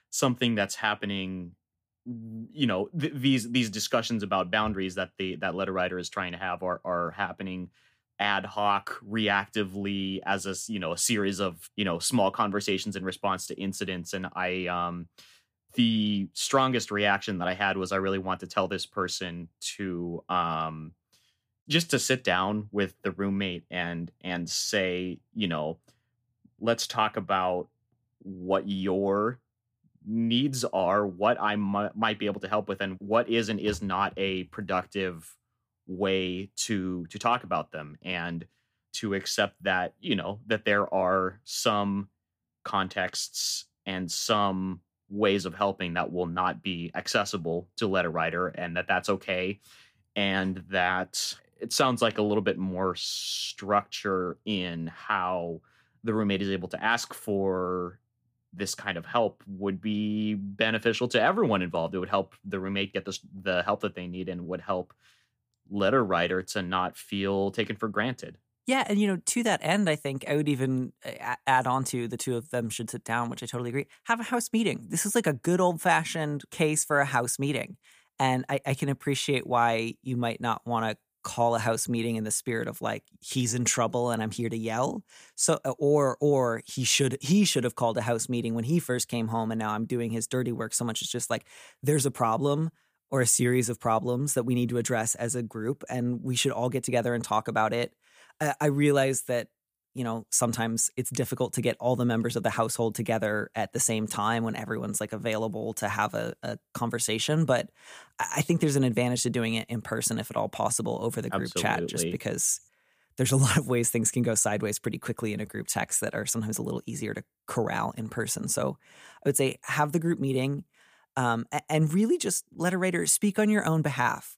something that's happening you know th- these these discussions about boundaries that the that letter writer is trying to have are are happening ad hoc, reactively as a you know a series of you know small conversations in response to incidents. And I um, the strongest reaction that I had was I really want to tell this person to um, just to sit down with the roommate and and say you know let's talk about what your Needs are what I m- might be able to help with, and what is and is not a productive way to to talk about them, and to accept that you know that there are some contexts and some ways of helping that will not be accessible to letter writer, and that that's okay, and that it sounds like a little bit more structure in how the roommate is able to ask for this kind of help would be beneficial to everyone involved it would help the roommate get this, the help that they need and would help letter writer to not feel taken for granted yeah and you know to that end i think i would even add on to the two of them should sit down which i totally agree have a house meeting this is like a good old fashioned case for a house meeting and i, I can appreciate why you might not want to call a house meeting in the spirit of like he's in trouble and i'm here to yell so or or he should he should have called a house meeting when he first came home and now i'm doing his dirty work so much it's just like there's a problem or a series of problems that we need to address as a group and we should all get together and talk about it i, I realized that you know, sometimes it's difficult to get all the members of the household together at the same time when everyone's like available to have a, a conversation. But I think there's an advantage to doing it in person, if at all possible, over the group Absolutely. chat, just because there's a lot of ways things can go sideways pretty quickly in a group text that are sometimes a little easier to corral in person. So I would say have the group meeting um, and really just let a writer speak on your own behalf.